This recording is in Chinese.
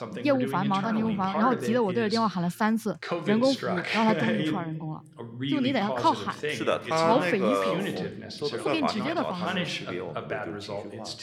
业务繁忙，当前繁房，然后急得我对着电话喊了三次、嗯、人工服务，然后他终于出来人工了，就你得靠喊。是的，他那个匪所思做的的不给你直接的方式。做的他能识别我们的就是情绪化